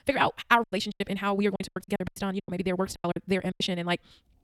figure out our relationship and how we are going to work together based on you know maybe their work style or their ambition and like